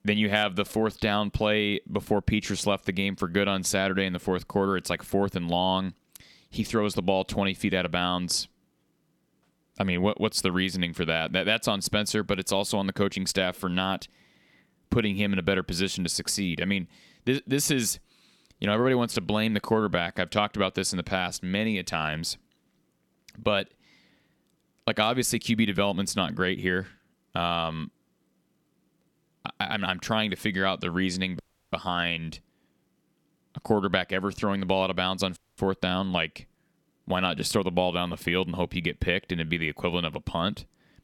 Then you have the fourth down play before Petrus left the game for good on Saturday in the fourth quarter. It's like fourth and long. He throws the ball 20 feet out of bounds. I mean, what, what's the reasoning for that? that? That's on Spencer, but it's also on the coaching staff for not putting him in a better position to succeed. I mean, this, this is, you know, everybody wants to blame the quarterback. I've talked about this in the past many a times, but like, obviously, QB development's not great here um I, i'm i'm trying to figure out the reasoning behind a quarterback ever throwing the ball out of bounds on fourth down like why not just throw the ball down the field and hope you get picked and it'd be the equivalent of a punt